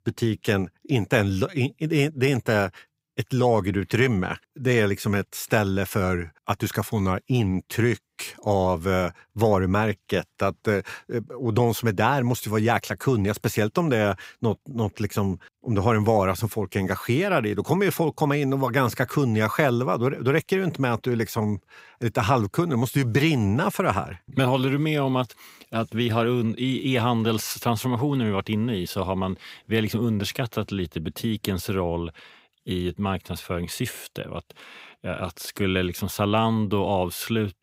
butiken, inte en, det är inte ett lagerutrymme är liksom ett ställe för att du ska få några intryck av varumärket. Att, och de som är där måste ju vara jäkla kunniga. Speciellt om det är något, något liksom, om du har en vara som folk är engagerade i. Då kommer ju folk komma in och vara ganska kunniga själva. Då, då räcker det inte med att du liksom är lite halvkunnig. Du måste ju brinna för det här. Men håller du med om att, att vi har un- i e handelstransformationen vi varit inne i, så har man, vi har liksom underskattat lite butikens roll i ett marknadsföringssyfte. att, att Skulle liksom Zalando